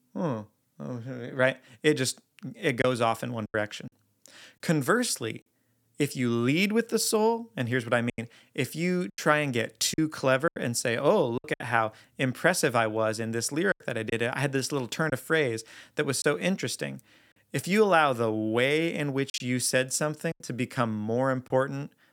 oh right? It just it goes off in one direction. Conversely, if you lead with the soul and here's what i mean if you try and get too clever and say oh look at how impressive i was in this lyric that i did i had this little turn of phrase that was so interesting if you allow the way in which you said something to become more important